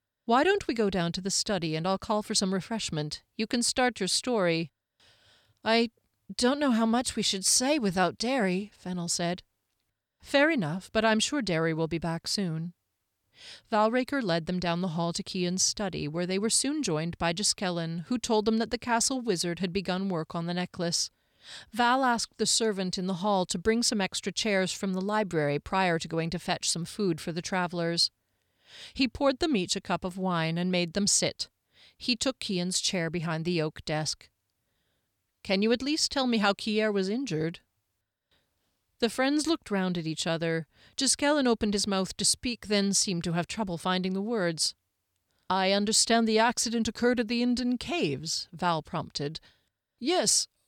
don't we go down to the study and I'll call for some refreshment? You can start your story.' "'I don't know how much we should say without Derry,' Fennel said. "'Fair enough, but I'm sure Derry will be back soon.' Valraker led them down the hall to Kian's study, where they were soon joined by Juskellen, who told them that the castle wizard had begun work on the necklace. Val asked the servant in the hall to bring some extra chairs from the library prior to going to fetch some food for the travelers. He poured them each a cup of wine and made them sit. He took Kian's chair behind the oak desk. Can you at least tell me how Kier was injured? The friends looked round at each other. Joscelyn opened his mouth to speak, then seemed to have trouble finding the words. I understand the accident occurred at the Inden Caves. Val prompted. Yes.